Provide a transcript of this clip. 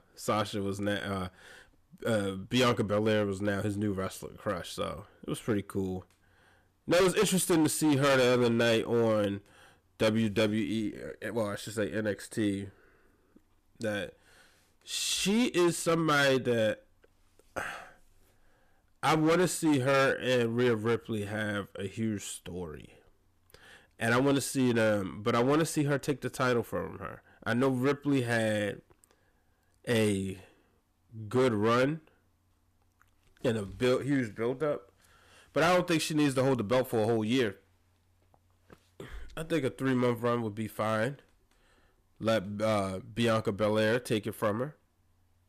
sasha was not uh, uh bianca belair was now his new wrestler crush so it was pretty cool now it was interesting to see her the other night on WWE well, I should say NXT. That she is somebody that I wanna see her and Rhea Ripley have a huge story. And I wanna see them but I wanna see her take the title from her. I know Ripley had a good run and a built huge buildup. But I don't think she needs to hold the belt for a whole year. I think a three-month run would be fine. Let uh, Bianca Belair take it from her.